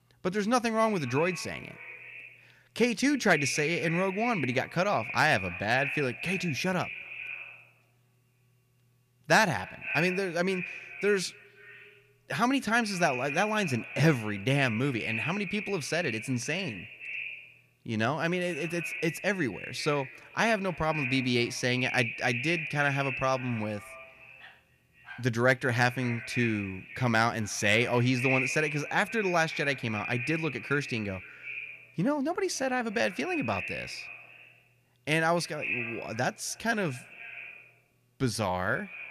But there's nothing wrong with the droid saying it. K2 tried to say it in Rogue One, but he got cut off. I have a bad feeling. K2, shut up. That happened. I mean, there's. I mean, there's how many times is that line? That line's in every damn movie. And how many people have said it? It's insane. You know? I mean, it, it, it's it's everywhere. So I have no problem with BB 8 saying it. I, I did kind of have a problem with. The director having to come out and say, oh, he's the one that said it. Because after The Last Jedi came out, I did look at Kirstie and go, you know, nobody said I have a bad feeling about this. And I was kind of like, well, that's kind of bizarre.